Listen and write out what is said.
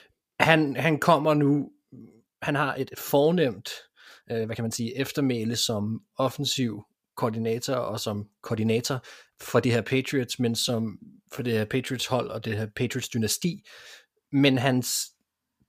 han, han kommer nu, han har et, fornemt, øh, hvad kan man sige, eftermæle som offensiv koordinator og som koordinator for det her Patriots, men som for det her Patriots hold og det her Patriots dynasti, men hans